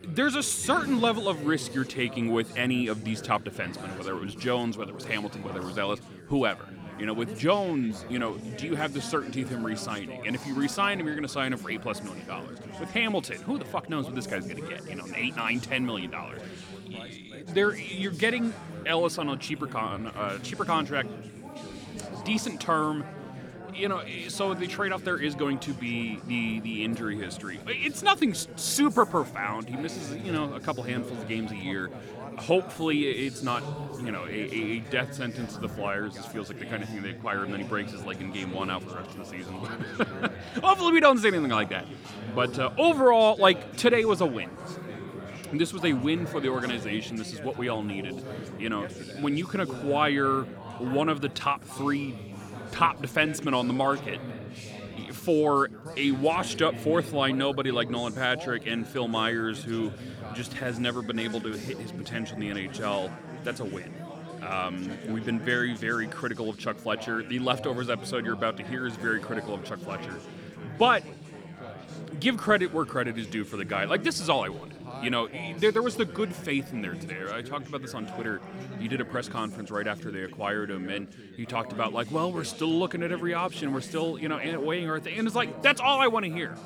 There's a certain level of risk you're taking with any of these top defensemen. Whether it was Jones, whether it was Hamilton, whether it was Ellis, whoever. You know, with Jones, you know, do you have the certainty of him resigning? And if you resign him, you're going to sign him for eight plus million dollars. With Hamilton, who the fuck knows what this guy's going to get? You know, an eight, nine, ten million dollars. you're getting Ellis on a cheaper con, a uh, cheaper contract, decent term. You know, so the trade off there is going to be the the injury history. It's nothing super profound. He misses you know a couple handfuls of games a year. Hopefully, it's not you know a, a death sentence to the Flyers. This feels like the kind of thing they acquire and then he breaks his leg in game one out for the rest of the season. But hopefully, we don't see anything like that. But uh, overall, like today was a win. And this was a win for the organization. This is what we all needed. You know, when you can acquire one of the top three. Top defenseman on the market for a washed up fourth line, nobody like Nolan Patrick and Phil Myers, who just has never been able to hit his potential in the NHL. That's a win. Um, we've been very, very critical of Chuck Fletcher. The leftovers episode you're about to hear is very critical of Chuck Fletcher. But Give credit where credit is due for the guy. Like this is all I wanted. You know, there there was the good faith in there today. I talked about this on Twitter. He did a press conference right after they acquired him, and he talked about like, well, we're still looking at every option. We're still, you know, weighing our th-. And it's like that's all I want to hear